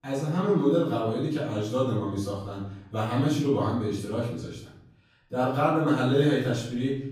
از همون مدل قبایلی که اجداد ما میساختن و همه چی رو با هم به اشتراک میذاشتن در قلب محله هیتشبیری